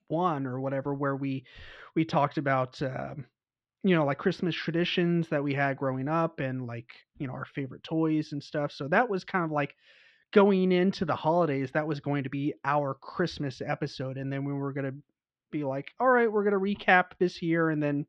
one or whatever, where we, we talked about, um, you know, like Christmas traditions that we had growing up and like, you know, our favorite toys and stuff. So that was kind of like, Going into the holidays, that was going to be our Christmas episode, and then we were going to be like, "All right, we're going to recap this year, and then